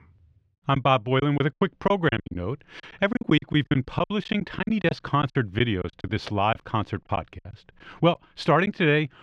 I'm Bob Boylan with a quick programming note. Every week we've been publishing Tiny Desk Concert videos to this live concert podcast. Well, starting today,